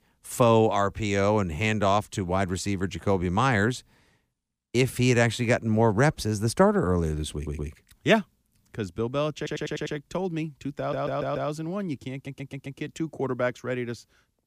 faux RPO and handoff to wide receiver Jacoby Myers if he had actually gotten more reps as the starter earlier this week. Yeah because Bill Belichick told me 2001 you can't get two quarterbacks ready to